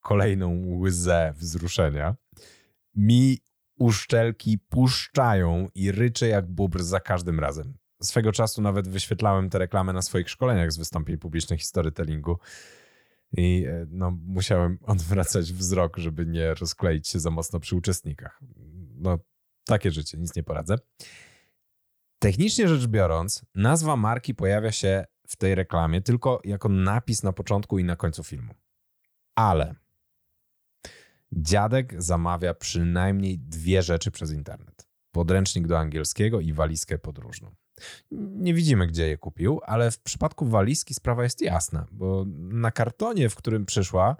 kolejną łzę wzruszenia. Mi uszczelki puszczają i ryczę jak bóbr za każdym razem. Swego czasu nawet wyświetlałem te reklamy na swoich szkoleniach z wystąpień publicznych, storytellingu. I no, musiałem odwracać wzrok, żeby nie rozkleić się za mocno przy uczestnikach. No, takie życie, nic nie poradzę. Technicznie rzecz biorąc, nazwa marki pojawia się w tej reklamie tylko jako napis na początku i na końcu filmu. Ale dziadek zamawia przynajmniej dwie rzeczy przez internet: podręcznik do angielskiego i walizkę podróżną. Nie widzimy, gdzie je kupił, ale w przypadku walizki sprawa jest jasna, bo na kartonie, w którym przyszła,